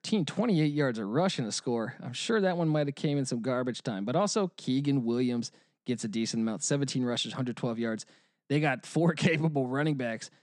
28 yards of rushing, a rush in the score. I'm sure that one might have came in some garbage time. But also, Keegan Williams gets a decent amount, seventeen rushes, hundred twelve yards. They got four capable running backs,